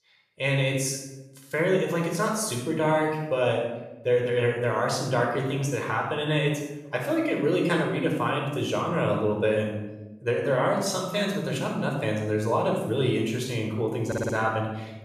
and it's fairly it's like it's not super dark but there, there there are some darker things that happen in it it's i feel like it really kind of redefined the genre a little bit and there there are some fans but there's not enough fans and there's a lot of really interesting and cool things happen